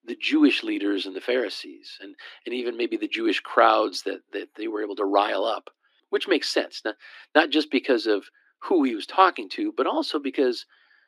the Jewish leaders and the Pharisees, and, and even maybe the Jewish crowds that, that they were able to rile up, which makes sense. Now, not just because of who he was talking to, but also because